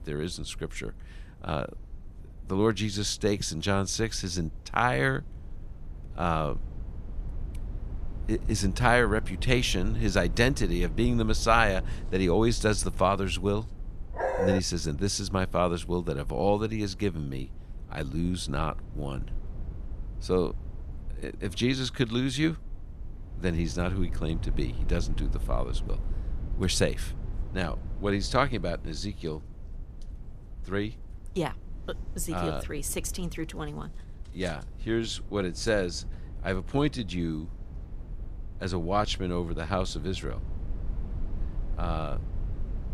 there is in scripture. Uh the Lord Jesus stakes in John six his entire uh, his entire reputation, his identity of being the Messiah. That he always does the Father's will, and then he says, "And this is my Father's will that of all that He has given me, I lose not one." So, if Jesus could lose you, then he's not who he claimed to be. He doesn't do the Father's will. We're safe now. What he's talking about in Ezekiel three, yeah ezekiel 3 16 through 21 yeah here's what it says i've appointed you as a watchman over the house of israel uh,